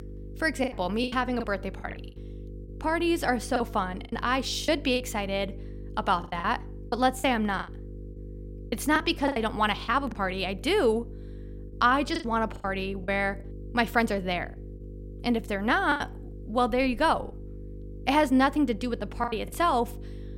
For example, me having a birthday party. Parties are so fun, and I should be excited about that. But let's say I'm not. It's not because I don't want to have a party. I do. I just want a party where my friends are there. And if they're not, well, there you go. It has nothing to do with the party itself,